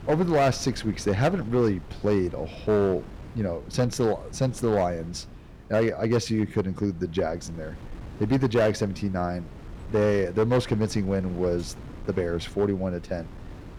over the last six weeks, they haven't really played a whole. You know, since the since the Lions, now, I, I guess you could include the Jags in there. They beat the Jags 17 They their most convincing win was the Bears forty one ten.